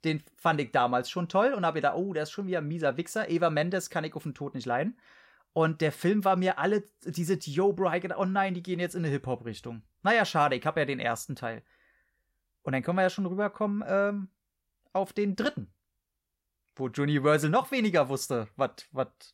Den fand ich damals schon toll und habe da Oh, der ist schon wieder ein mieser Wichser. Eva Mendes kann ich auf den Tod nicht leiden. Und der Film war mir alle, diese Joe Bro, ich gedacht, oh nein, die gehen jetzt in eine Hip-Hop-Richtung. Naja, schade, ich habe ja den ersten Teil. Und dann können wir ja schon rüberkommen ähm, auf den dritten. Wo Johnny Universal noch weniger wusste, was